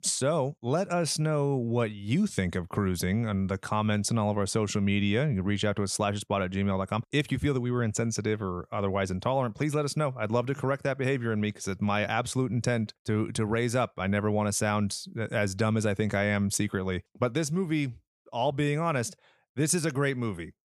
So let us know what you think of cruising on the comments and all of our social media. You can reach out to us slash spot at gmail.com. If you feel that we were insensitive or otherwise intolerant, please let us know. I'd love to correct that behavior in me because it's my absolute intent to to raise up. I never want to sound as dumb as I think I am secretly. But this Movie. All being honest, this is a great movie.